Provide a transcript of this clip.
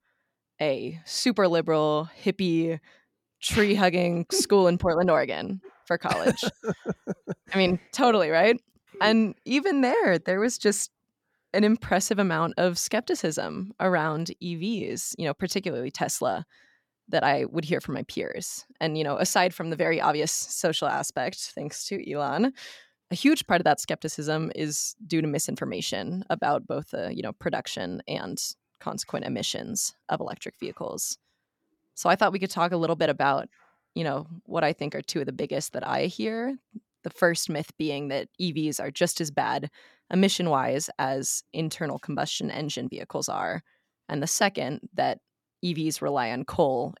a super liberal hippie tree hugging school in Portland Oregon for college. I mean, totally, right? And even there, there was just an impressive amount of skepticism around EVs, you know, particularly Tesla that I would hear from my peers. And, you know, aside from the very obvious social aspect thanks to Elon, a huge part of that skepticism is due to misinformation about both the, you know, production and consequent emissions of electric vehicles. So I thought we could talk a little bit about, you know, what I think are two of the biggest that I hear. The first myth being that EVs are just as bad emission-wise as internal combustion engine vehicles are, and the second that EVs rely on coal